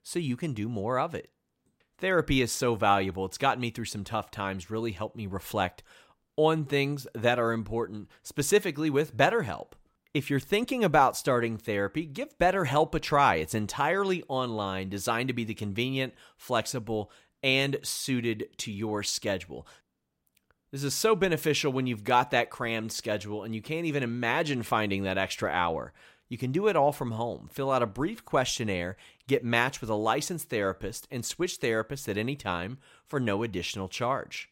so you can do more of it. Therapy is so valuable. It's gotten me through some tough times, really helped me reflect on things that are important, specifically with BetterHelp. If you're thinking about starting therapy, give BetterHelp a try. It's entirely online, designed to be the convenient, flexible, and suited to your schedule. This is so beneficial when you've got that crammed schedule and you can't even imagine finding that extra hour you can do it all from home fill out a brief questionnaire get matched with a licensed therapist and switch therapists at any time for no additional charge